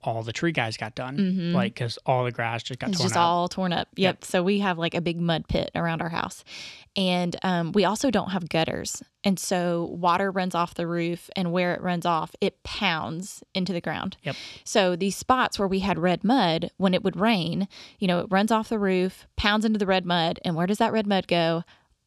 all the tree guys got done, mm-hmm. like, because all the grass just got it's torn just up. It's just all torn up. Yep. yep. So, we have like a big mud pit around our house. And um, we also don't have gutters. And so, water runs off the roof, and where it runs off, it pounds into the ground. Yep. So, these spots where we had red mud, when it would rain, you know, it runs off the roof, pounds into the red mud. And where does that red mud go?